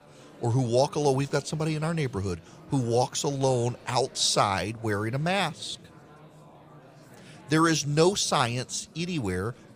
or who walk alone we've got somebody in our neighborhood who walks alone outside wearing a mask there is no science anywhere